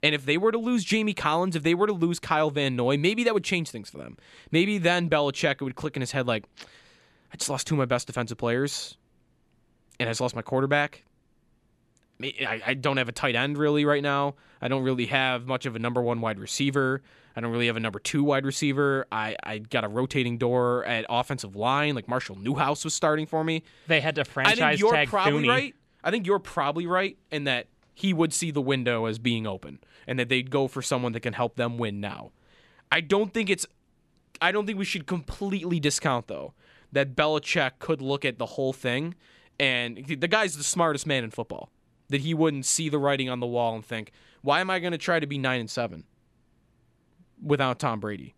and if they were to lose Jamie Collins, if they were to lose Kyle Van Noy, maybe that would change things for them. Maybe then Belichick would click in his head like I just lost two of my best defensive players and I just lost my quarterback. I, I don't have a tight end really right now. I don't really have much of a number one wide receiver. I don't really have a number two wide receiver. I, I got a rotating door at offensive line, like Marshall Newhouse was starting for me. They had to franchise I think You're tag probably Thumi. right. I think you're probably right in that he would see the window as being open and that they'd go for someone that can help them win now. I don't think it's I don't think we should completely discount though that Belichick could look at the whole thing and the guy's the smartest man in football that he wouldn't see the writing on the wall and think, why am I going to try to be nine and seven without Tom Brady?